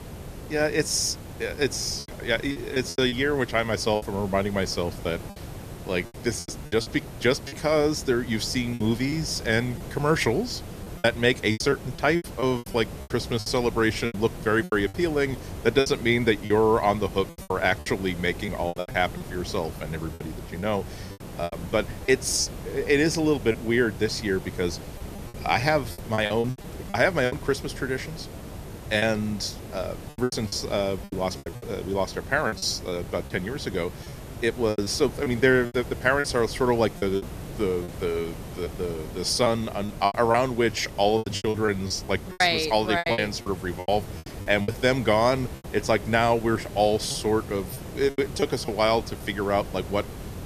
yeah it's it's yeah it's a year which i myself am reminding myself that like this is just be- just because there, you've seen movies and commercials that make a certain type of like christmas celebration look very very appealing that doesn't mean that you're on the hook for actually making all that happen for yourself and everybody that you know um, but it's it is a little bit weird this year because i have my own i have my own christmas traditions and uh ever since uh we lost my uh, we lost our parents uh, about 10 years ago it was so. I mean, they're the, the parents are sort of like the the the the the, the son on uh, around which all of the children's like Christmas right, holiday right. plans sort of revolve. And with them gone, it's like now we're all sort of it, it took us a while to figure out like what